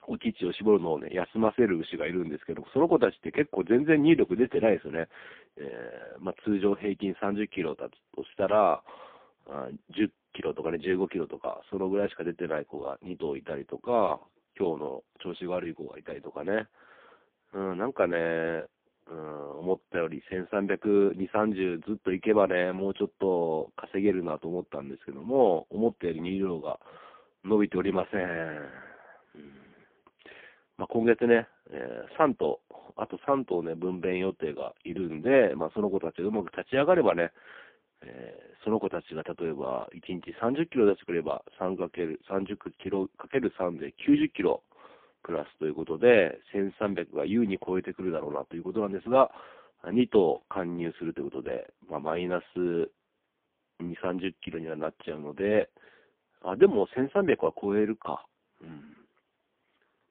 お乳を絞るのをね休ませる牛がいるんですけどもその子たちって結構全然入力出てないですよね、えーまあ、通常平均3 0キロだとしたら1 0キロとかね1 5キロとかそのぐらいしか出てない子が2頭いたりとか今日の調子悪い子が悪いいたりとかね、うん、なんかね、うん、思ったより1 3百0 3 0ずっといけばねもうちょっと稼げるなと思ったんですけども思ったより入量が伸びておりません。うんまあ、今月ね、えー、3頭あと3頭ね分娩予定がいるんで、まあ、その子たちがうまく立ち上がればねえー、その子たちが例えば1日3 0キロ出してくれば3 × 3 0かけ× 3で9 0キロプラスということで1300が優に超えてくるだろうなということなんですが2と貫入するということでまあマイナス2、3 0キロにはなっちゃうのであ、でも1300は超えるか。うん